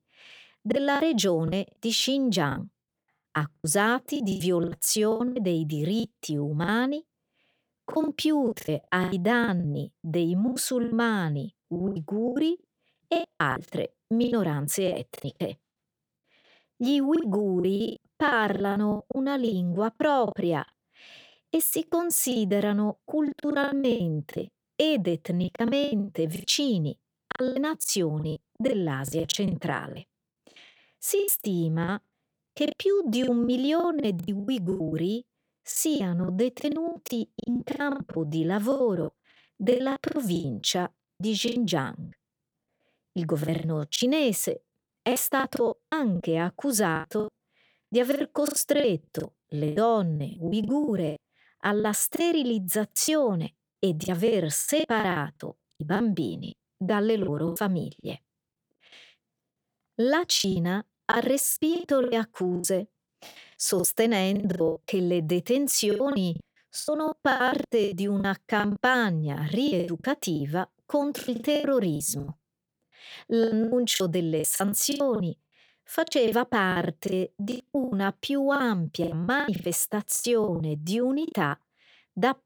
della regione di Xinjiang, accusati di violazione dei diritti umani, compiute ai danni dei musulmani uiguri, e altre minoranze etniche. Gli Uiguri parlano una lingua propria e si considerano culturalmente ed etnicamente vicini alle nazioni dell'Asia centrale. Si stima che più di un milione di Uiguri siano detenuti in campo di lavoro della provincia di Xinjiang. Il governo cinese è stato anche accusato di aver costretto le donne uigure alla sterilizzazione e di aver separato i bambini dalle loro famiglie. La Cina ha respinto le accuse, sostenendo che le detenzioni sono parte di una campagna rieducativa contro il terrorismo. L'annuncio delle sanzioni faceva parte di una più ampia manifestazione di unità da